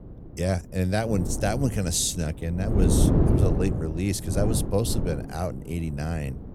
Yeah. And that one, that one kind of snuck in. That was, that was a late release because that was supposed to have been out in 89